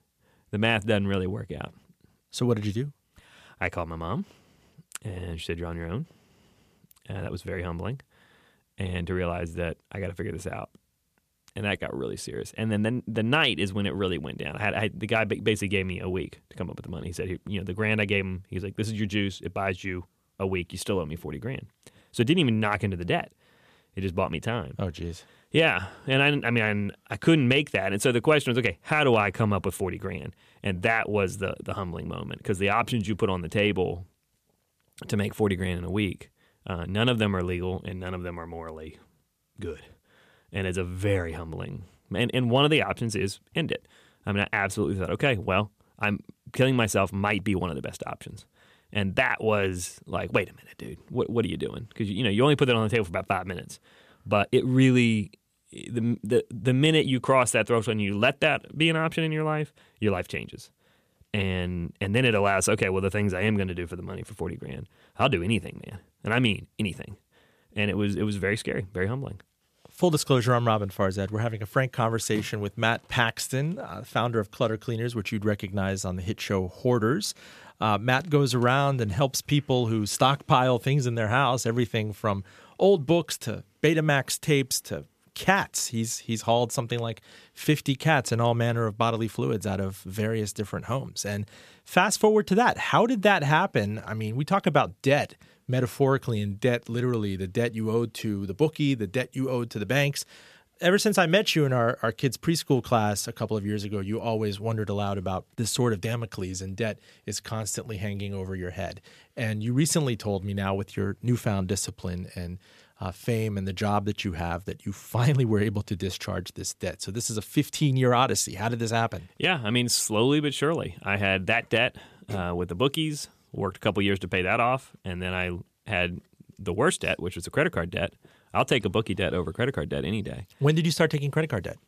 The math doesn't really work out. So what did you do? I called my mom and she said, You're on your own. And uh, that was very humbling. And to realize that I got to figure this out and that got really serious and then the, the night is when it really went down I had, I, the guy basically gave me a week to come up with the money he said he, you know the grand i gave him he's like this is your juice it buys you a week you still owe me 40 grand so it didn't even knock into the debt it just bought me time oh jeez yeah and i, I mean I, I couldn't make that and so the question was okay how do i come up with 40 grand and that was the, the humbling moment because the options you put on the table to make 40 grand in a week uh, none of them are legal and none of them are morally good and it's a very humbling and, and one of the options is end it i mean i absolutely thought okay well i'm killing myself might be one of the best options and that was like wait a minute dude what what are you doing because you know you only put that on the table for about five minutes but it really the, the, the minute you cross that threshold and you let that be an option in your life your life changes and and then it allows okay well the things i am going to do for the money for 40 grand i'll do anything man and i mean anything and it was it was very scary very humbling Full disclosure: I'm Robin Farzad. We're having a frank conversation with Matt Paxton, uh, founder of Clutter Cleaners, which you'd recognize on the hit show Hoarders. Uh, Matt goes around and helps people who stockpile things in their house, everything from old books to Betamax tapes to cats. He's he's hauled something like 50 cats and all manner of bodily fluids out of various different homes. And fast forward to that: How did that happen? I mean, we talk about debt. Metaphorically, in debt, literally, the debt you owed to the bookie, the debt you owed to the banks. Ever since I met you in our, our kids' preschool class a couple of years ago, you always wondered aloud about this sort of Damocles, and debt is constantly hanging over your head. And you recently told me, now with your newfound discipline and uh, fame and the job that you have, that you finally were able to discharge this debt. So, this is a 15 year odyssey. How did this happen? Yeah, I mean, slowly but surely, I had that debt uh, with the bookies. Worked a couple of years to pay that off, and then I had the worst debt, which was a credit card debt. I'll take a bookie debt over credit card debt any day. When did you start taking credit card debt?